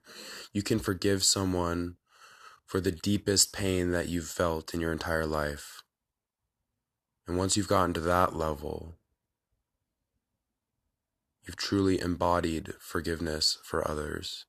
you can forgive someone for the deepest pain that you've felt in your entire life. And once you've gotten to that level, you've truly embodied forgiveness for others.